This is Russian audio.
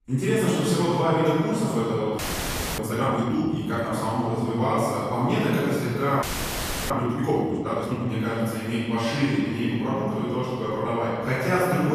Интересно, что всего два вида курсов — это вот Инстаграм и Ютуб, и как там самому развиваться. По мне, так это слегка будет тупиковый путь, да, то есть нужно, мне кажется, иметь пошире линейку продуктов для того, чтобы ее продавать. Хотя, с